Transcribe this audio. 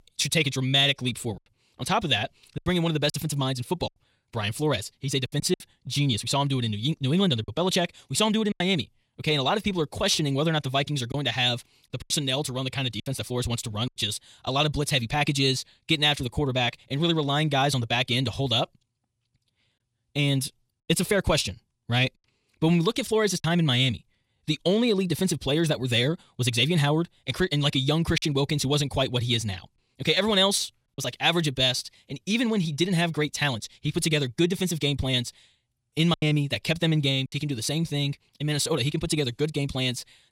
should take a dramatic leap forward. On top of that, they bring in one of the best defensive minds in football, Brian Flores. He's a defensive genius. We saw him do it in New New England under Bill Belichick. We saw him do it in Miami. Okay, and a lot of people are questioning whether or not the Vikings are going to have the personnel to run the kind of defense that flores wants to run which is a lot of blitz heavy packages getting after the quarterback and really relying guys on the back end to hold up and it's a fair question right but when we look at flores's time in miami the only elite defensive players that were there was xavier howard and like a young christian wilkins who wasn't quite what he is now okay everyone else was like average at best. And even when he didn't have great talent, he put together good defensive game plans in Miami that kept them in games. He can do the same thing in Minnesota. He can put together good game plans